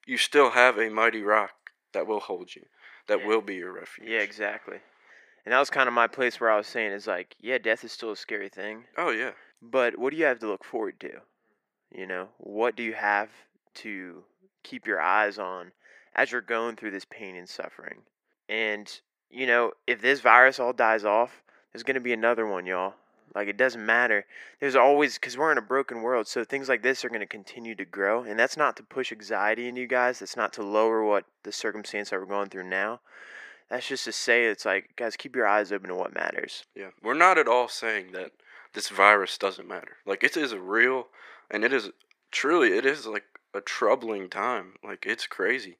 you still have a mighty rock that will hold you, that yeah. will be your refuge. Yeah, exactly. And that was kind of my place where I was saying is like, yeah, death is still a scary thing. Oh, yeah. But what do you have to look forward to? You know, what do you have to keep your eyes on? As you're going through this pain and suffering. And, you know, if this virus all dies off, there's gonna be another one, y'all. Like, it doesn't matter. There's always, cause we're in a broken world. So things like this are gonna continue to grow. And that's not to push anxiety in you guys. That's not to lower what the circumstance that we're going through now. That's just to say it's like, guys, keep your eyes open to what matters. Yeah. We're not at all saying that this virus doesn't matter. Like, it is real and it is truly, it is like, a troubling time, like it's crazy,